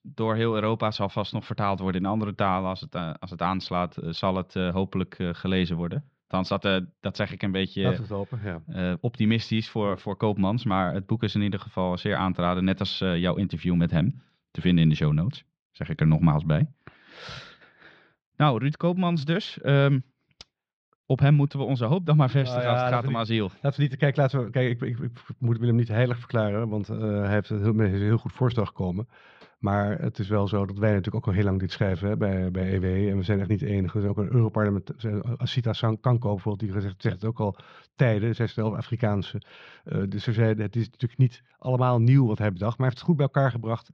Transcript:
door heel Europa, zal vast nog vertaald worden in andere talen. Als het, uh, als het aanslaat, uh, zal het uh, hopelijk uh, gelezen worden. Althans, dat, uh, dat zeg ik een beetje dat is open, ja. uh, optimistisch voor, voor Koopmans. Maar het boek is in ieder geval zeer aan te raden. Net als uh, jouw interview met hem te vinden in de show notes. Zeg ik er nogmaals bij. Nou, Ruud Koopmans dus. Um, op hem moeten we onze hoop dan maar vestigen oh ja, als het gaat we om niet, asiel. Laten we niet. Kijk, zo, kijk ik, ik, ik, ik moet hem niet heilig verklaren. Want uh, hij heeft een heel, een heel goed voorstel gekomen. Maar het is wel zo dat wij natuurlijk ook al heel lang dit schrijven hè, bij, bij EW. En we zijn echt niet de enige. Er is ook een Europarlement. Zijn, uh, Asita Sankanko bijvoorbeeld. Die zegt, zegt het ook al tijden. Zij is Afrikaanse. Uh, dus zeiden, het is natuurlijk niet allemaal nieuw wat hij bedacht. Maar hij heeft het goed bij elkaar gebracht.